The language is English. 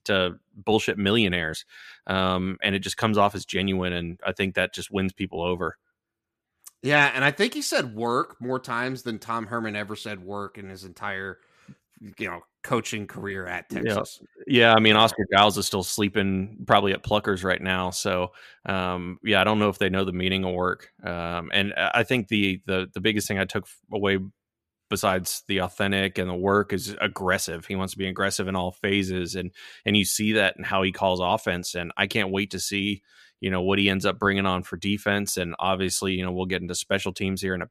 to bullshit millionaires um, and it just comes off as genuine, and I think that just wins people over, yeah, and I think he said work more times than Tom Herman ever said work in his entire you know coaching career at Texas. You know, yeah, I mean Oscar Giles is still sleeping probably at Pluckers right now. So, um, yeah, I don't know if they know the meaning of work. Um, and I think the the the biggest thing I took away besides the authentic and the work is aggressive. He wants to be aggressive in all phases and and you see that in how he calls offense and I can't wait to see, you know, what he ends up bringing on for defense and obviously, you know, we'll get into special teams here in a